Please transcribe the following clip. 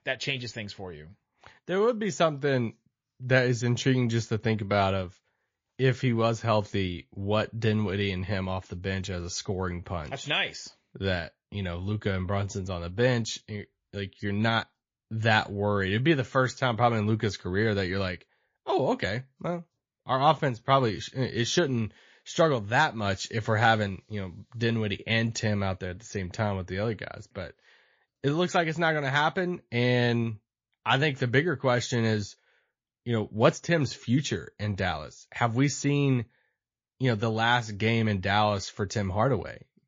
that changes things for you. There would be something that is intriguing just to think about of if he was healthy, what Dinwiddie and him off the bench as a scoring punch. That's nice. That you know Luca and Brunson's on the bench. You're, like you're not that worried. It'd be the first time probably in Luca's career that you're like, oh okay. Well, our offense probably it shouldn't struggle that much if we're having you know Denwitty and Tim out there at the same time with the other guys, but it looks like it's not going to happen. And I think the bigger question is, you know, what's Tim's future in Dallas? Have we seen you know the last game in Dallas for Tim Hardaway?